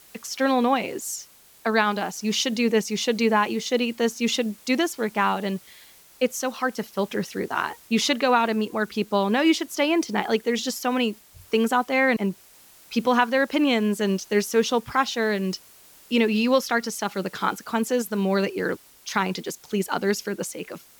external noise. Around us, you should do this, you should do that, you should eat this, you should do this workout. And it's so hard to filter through that. You should go out and meet more people. No, you should stay in tonight. Like there's just so many things out there, and, and people have their opinions and there's social pressure. And, you know, you will start to suffer the consequences the more that you're trying to just please others for the sake of